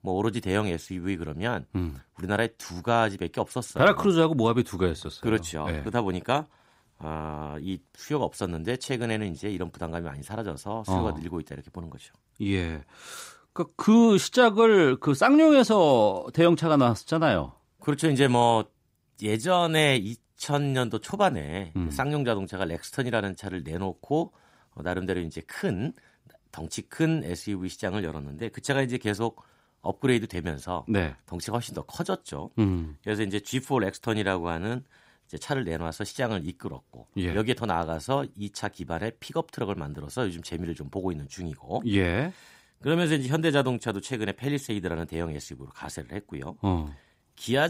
뭐 오로지 대형 SUV 그러면 음. 우리나라에 두 가지밖에 없었어요. 바라크루즈하고 모하비 두가였었어요 그렇죠. 네. 그러다 보니까 아, 이 수요가 없었는데 최근에는 이제 이런 부담감이 많이 사라져서 수요가 어. 늘고 있다 이렇게 보는 거죠. 예, 그, 그 시작을 그 쌍용에서 대형 차가 나왔잖아요. 그렇죠. 이제 뭐 예전에 이, (2000년도) 초반에 음. 쌍용자동차가 렉스턴이라는 차를 내놓고 나름대로 이제 큰 덩치 큰 (SUV) 시장을 열었는데 그 차가 이제 계속 업그레이드 되면서 덩치가 훨씬 더 커졌죠 음. 그래서 이제 (G4) 렉스턴이라고 하는 이제 차를 내놓아서 시장을 이끌었고 예. 여기에 더 나아가서 이차기반의 픽업트럭을 만들어서 요즘 재미를 좀 보고 있는 중이고 예. 그러면서 이제 현대자동차도 최근에 펠리세이드라는 대형 (SUV로) 가세를 했고요 어.